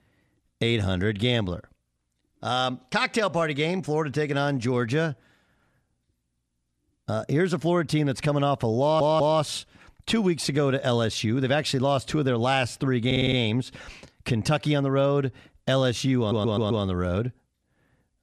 eight hundred Gambler. Um, cocktail party game. Florida taking on Georgia. Uh, here's a Florida team that's coming off a loss two weeks ago to lsu they've actually lost two of their last three games kentucky on the road lsu on the road